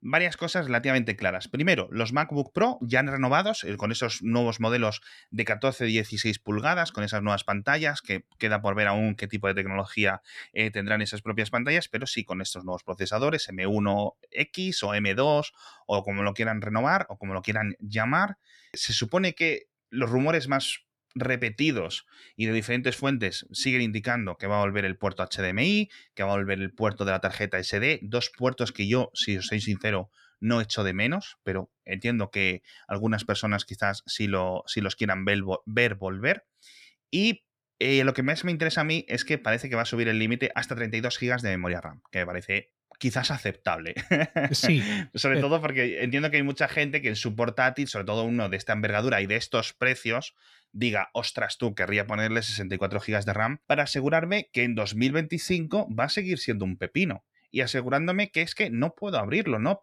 varias cosas relativamente claras. Primero, los MacBook Pro ya han renovado con esos nuevos modelos de 14, y 16 pulgadas, con esas nuevas pantallas, que queda por ver aún qué tipo de tecnología eh, tendrán esas propias pantallas, pero sí con estos nuevos procesadores, M1X o M2, o como lo quieran renovar, o como lo quieran llamar. Se supone que los rumores más... Repetidos y de diferentes fuentes siguen indicando que va a volver el puerto HDMI, que va a volver el puerto de la tarjeta SD, dos puertos que yo, si os soy sincero, no echo de menos, pero entiendo que algunas personas quizás si, lo, si los quieran ver volver. Y eh, lo que más me interesa a mí es que parece que va a subir el límite hasta 32 GB de memoria RAM, que me parece quizás aceptable. Sí. sobre sí. todo porque entiendo que hay mucha gente que en su portátil, sobre todo uno de esta envergadura y de estos precios diga, ostras, tú querría ponerle 64 GB de RAM para asegurarme que en 2025 va a seguir siendo un pepino y asegurándome que es que no puedo abrirlo, no